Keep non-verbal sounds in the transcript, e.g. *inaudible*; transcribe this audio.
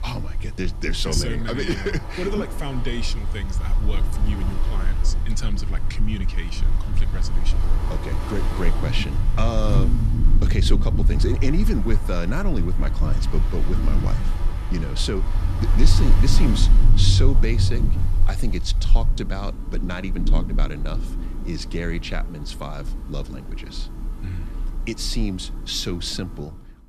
Oh my god! There's there's so, there's so many. many. I mean, *laughs* what are the like foundational things that have worked for you and your clients in terms of like communication, conflict resolution? Okay, great great question. Uh, okay, so a couple things, and, and even with uh, not only with my clients, but but with my wife, you know. So th- this this seems so basic. I think it's talked about, but not even talked about enough. Is Gary Chapman's five love languages? Mm. It seems so simple.